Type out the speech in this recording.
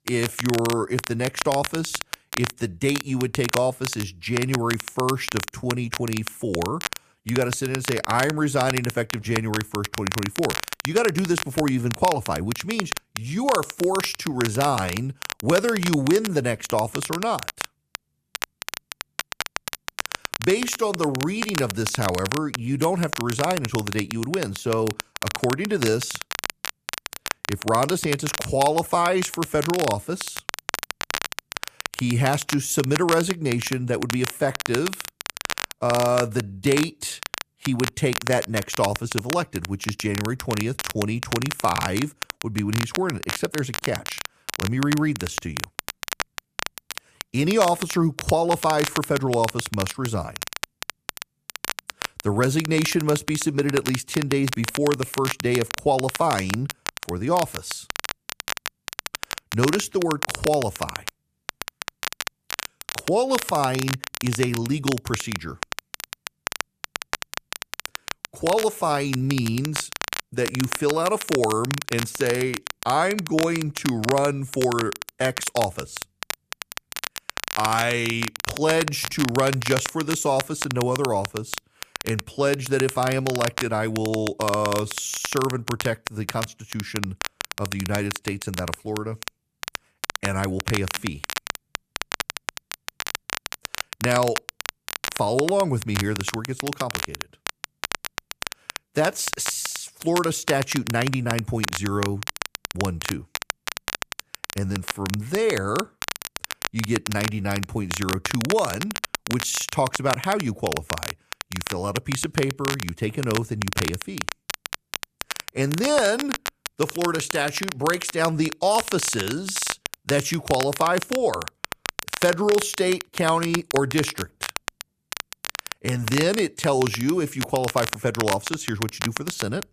if you if the next office if the date you would take office is January 1st of 2024, you got to sit in and say I'm resigning effective January 1st 2024. You got to do this before you even qualify, which means you are forced to resign whether you win the next office or not. Based on the reading of this, however, you don't have to resign until the date you would win. So, according to this, if Ronda Santos qualifies for federal office, he has to submit a resignation that would be effective uh, the date he would take that next office if elected, which is january 20th, 2025, would be when he's sworn in. except there's a catch. let me reread this to you. any officer who qualifies for federal office must resign. the resignation must be submitted at least 10 days before the first day of qualifying for the office. notice the word qualify. Qualifying is a legal procedure. Qualifying means that you fill out a form and say, I'm going to run for X office. I pledge to run just for this office and no other office, and pledge that if I am elected, I will uh, serve and protect the Constitution of the United States and that of Florida, and I will pay a fee. Now, follow along with me here. This work gets a little complicated. That's Florida statute 99.012. And then from there, you get 99.021, which talks about how you qualify. You fill out a piece of paper, you take an oath, and you pay a fee. And then the Florida statute breaks down the offices that you qualify for. Federal, state, county, or district. And then it tells you if you qualify for federal offices, here's what you do for the Senate.